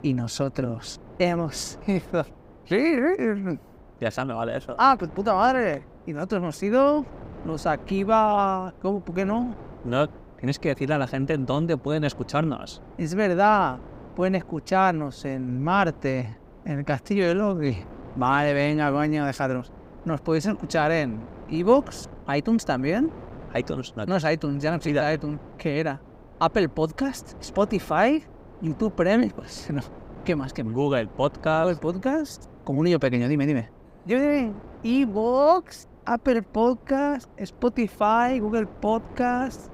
Y nosotros hemos ido. sí, Ya sabe, vale eso. Ah, pues puta madre. Y nosotros hemos ido. Los Akiba... ¿Cómo? ¿Por qué no? No, tienes que decirle a la gente dónde pueden escucharnos. Es verdad. Pueden escucharnos en Marte. En el castillo de Logri. Vale, venga, coño, dejadnos. ¿Nos podéis escuchar en Evox? ¿Itunes también? ¿Itunes? No, no es que... iTunes, ya no he visto de... iTunes. ¿Qué era? ¿Apple Podcast? ¿Spotify? ¿YouTube Premium? Pues, no. ¿Qué más? ¿Qué más? Google Podcast. Podcast. Como un niño pequeño, dime, dime. Yo Apple Podcast, Spotify, Google Podcast,